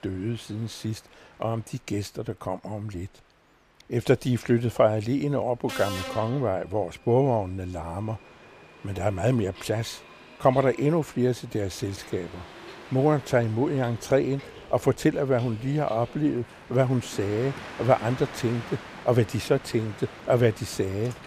døde siden sidst, og om de gæster, der kommer om lidt. Efter de er flyttet fra alene over på Gamle Kongevej, hvor sporvognene larmer, men der er meget mere plads, kommer der endnu flere til deres selskaber. Moren tager imod i entréen og fortæller, hvad hun lige har oplevet, hvad hun sagde, og hvad andre tænkte, og hvad de så tænkte, og hvad de sagde.